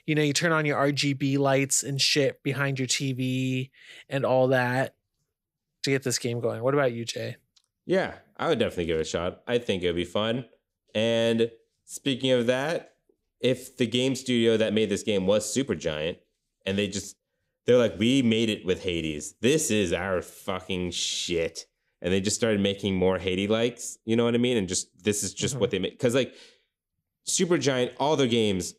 You know, you turn on your RGB lights and shit behind your TV and all that to get this game going. What about you, Jay? Yeah, I would definitely give it a shot. I think it would be fun. And. Speaking of that, if the game studio that made this game was Supergiant and they just, they're like, we made it with Hades. This is our fucking shit. And they just started making more Hades likes. You know what I mean? And just, this is just mm-hmm. what they make. Cause like Supergiant, all their games